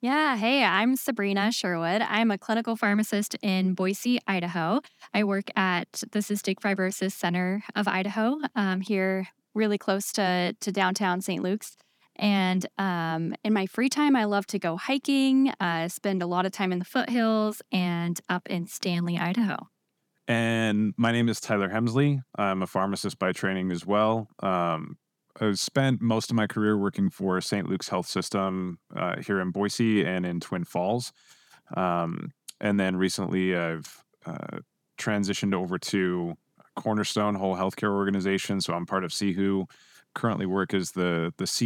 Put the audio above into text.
Yeah, hey, I'm Sabrina Sherwood. I'm a clinical pharmacist in Boise, Idaho. I work at the Cystic Fibrosis center of Idaho um, here really close to to downtown St. Luke's and um, in my free time, I love to go hiking, uh, spend a lot of time in the foothills and up in Stanley, Idaho. And my name is Tyler Hemsley. I'm a pharmacist by training as well. Um, I've spent most of my career working for St. Luke's Health System uh, here in Boise and in Twin Falls. Um, and then recently, I've uh, transitioned over to Cornerstone a Whole healthcare Organization. So I'm part of See who currently work as the the